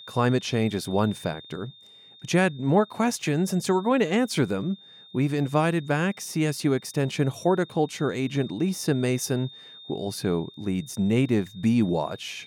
Climate change is one factor. But you had more questions, and so we're going to answer them. We've invited back CSU Extension horticulture agent Lisa Mason. Who also leads Native Bee Watch,